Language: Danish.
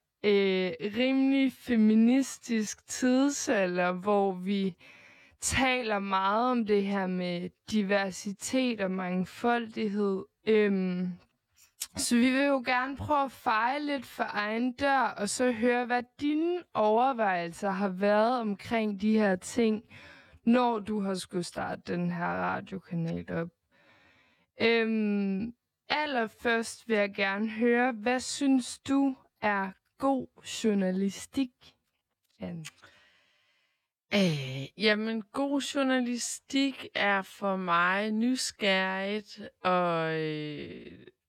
øh, rimelig feministisk tidsalder, hvor vi taler meget om det her med diversitet og mangfoldighed, øhm, så vi vil jo gerne prøve at fejle lidt for egen dør, og så høre, hvad dine overvejelser har været omkring de her ting, når du har skulle starte den her radiokanal op. Øhm, allerførst vil jeg gerne høre, hvad synes du er god journalistik, Anne? Øh, Jamen, god journalistik er for mig nysgerrigt, og,